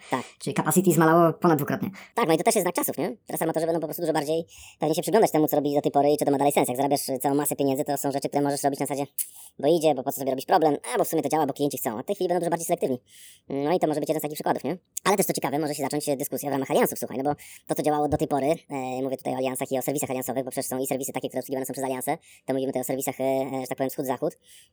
Tak. Czyli capacity zmalało ponad dwukrotnie. Tak, no i to też jest znak czasów, nie? Teraz armatorzy będą po prostu dużo bardziej pewnie się przyglądać temu, co robili do tej pory i czy to ma dalej sens. Jak zarabiasz całą masę pieniędzy, to są rzeczy, które możesz robić na zasadzie bo idzie, bo po co sobie robić problem, a bo w sumie to działa, bo klienci chcą, a w tej chwili będą dużo bardziej selektywni, no i to może być jeden z takich przykładów, nie? Ale też, co ciekawe, może się zacząć dyskusja w ramach aliansów, słuchaj, no bo to, co działało do tej pory, e, mówię tutaj o aliansach i o serwisach aliansowych, bo przecież są i serwisy takie, które obsługiwane są przez alianse, to mówimy tutaj o serwisach, e, e, że tak powiem, wschód, zachód,